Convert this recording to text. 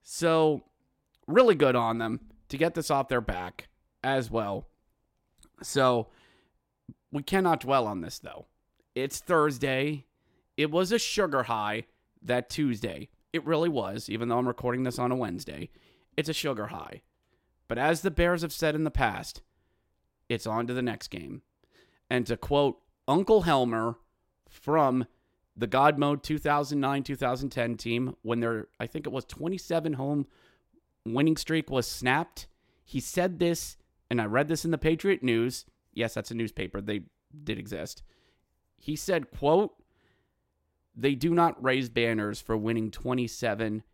So, really good on them to get this off their back as well. So we cannot dwell on this though. It's Thursday. It was a sugar high that Tuesday. It really was, even though I'm recording this on a Wednesday, it's a sugar high. But as the Bears have said in the past, it's on to the next game. And to quote Uncle Helmer from the God Mode 2009-2010 team, when their I think it was twenty-seven home winning streak was snapped. He said this, and I read this in the Patriot News. Yes, that's a newspaper. They did exist. He said, quote, they do not raise banners for winning 27